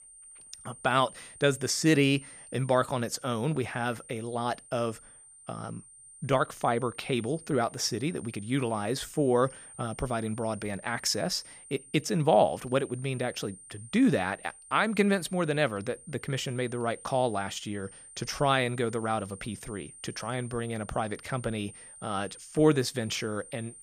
about does the city embark on its own we have a lot of um, dark fiber cable throughout the city that we could utilize for uh, providing broadband access it, it's involved what it would mean to actually to do that i'm convinced more than ever that the commission made the right call last year to try and go the route of a p3 to try and bring in a private company uh, to, for this venture and